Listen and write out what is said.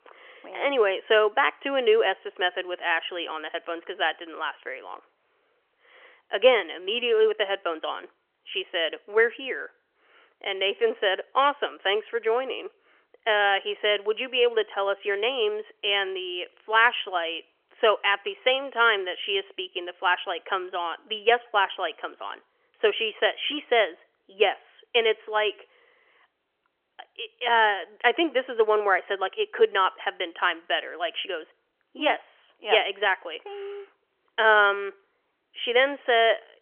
anyway so back to a new estes method with ashley on the headphones because that didn't last very long again immediately with the headphones on she said, "We're here," and Nathan said, "Awesome! Thanks for joining." Uh, he said, "Would you be able to tell us your names?" And the flashlight. So at the same time that she is speaking, the flashlight comes on. The yes flashlight comes on. So she said, she says yes, and it's like. Uh, I think this is the one where I said like it could not have been timed better. Like she goes, "Yes, yeah, yeah exactly." Ding. Um, she then said,